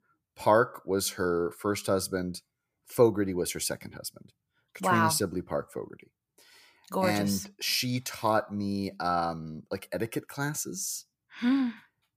park was her first husband fogarty was her second husband katrina wow. sibley park fogarty Gorgeous. And she taught me um, like etiquette classes, hmm.